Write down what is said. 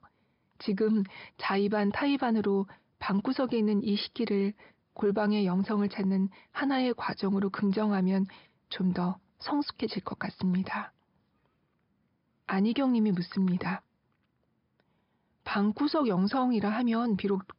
지금 자의반 타의반으로 방구석에 있는 이 시기를 골방의 영성을 찾는 하나의 과정으로 긍정하면 좀더 성숙해질 것 같습니다. 안희경 님이 묻습니다. 방구석 영성이라 하면 비록